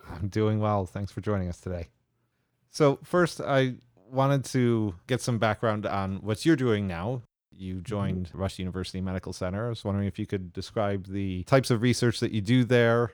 I'm doing well. Thanks for joining us today. So first, I wanted to get some background on what you're doing now. You joined mm-hmm. Rush University Medical Center. I was wondering if you could describe the types of research that you do there.